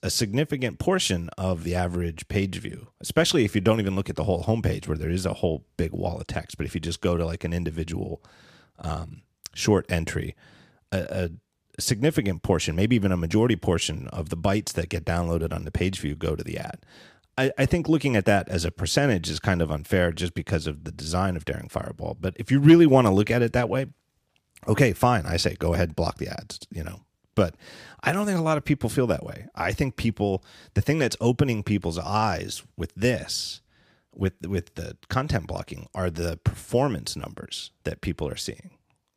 a significant portion of the average page view, especially if you don't even look at the whole homepage where there is a whole big wall of text. But if you just go to like an individual um, short entry, a, a significant portion, maybe even a majority portion of the bytes that get downloaded on the page view go to the ad. I, I think looking at that as a percentage is kind of unfair just because of the design of Daring Fireball. But if you really want to look at it that way, Okay, fine. I say go ahead and block the ads, you know. But I don't think a lot of people feel that way. I think people the thing that's opening people's eyes with this with with the content blocking are the performance numbers that people are seeing.